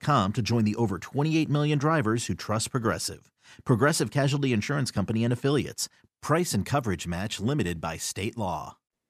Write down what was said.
to join the over 28 million drivers who trust Progressive. Progressive Casualty Insurance Company and Affiliates. Price and coverage match limited by state law.